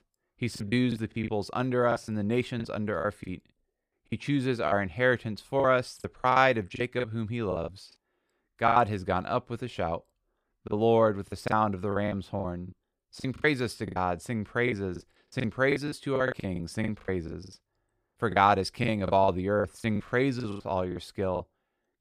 He subdues the peoples under us and the nations under our feet. He chooses our inheritance for us, the pride of Jacob, whom he loves. God has gone up with a shout, the Lord with the sound of the ram's horn. Sing praises to God, sing praises, sing praises to our King, sing praises. For God is King of all the earth, sing praises with all your skill.